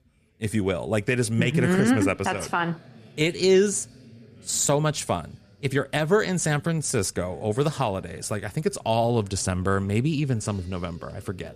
if you will. Like they just make mm-hmm. it a Christmas episode. That's fun. It is so much fun. If you're ever in San Francisco over the holidays, like I think it's all of December, maybe even some of November, I